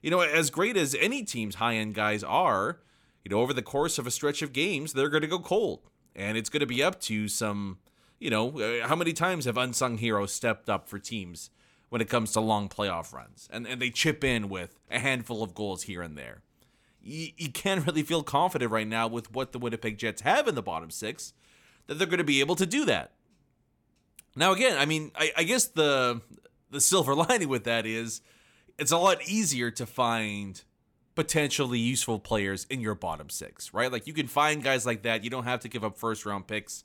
You know, as great as any team's high-end guys are, you know, over the course of a stretch of games, they're going to go cold, and it's going to be up to some. You know, how many times have unsung heroes stepped up for teams when it comes to long playoff runs, and and they chip in with a handful of goals here and there. You you can't really feel confident right now with what the Winnipeg Jets have in the bottom six that they're going to be able to do that. Now again, I mean, I, I guess the the silver lining with that is. It's a lot easier to find potentially useful players in your bottom six, right? Like you can find guys like that. You don't have to give up first round picks